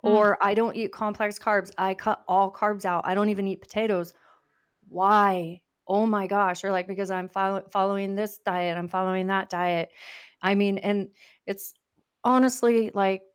Or I don't eat complex carbs, I cut all carbs out, I don't even eat potatoes, why? Oh my gosh, or like, because I'm fo- following this diet, I'm following that diet. I mean, and it's honestly like,